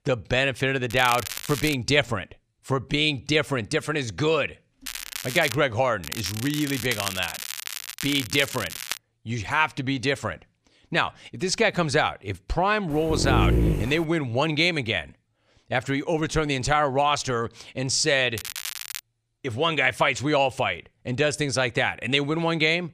the benefit of the doubt for being different. For being different, different is good. My guy, Greg Harden, is really big on that. Be different. You have to be different. Now, if this guy comes out, if Prime rolls out and they win one game again after he overturned the entire roster and said, if one guy fights, we all fight and does things like that, and they win one game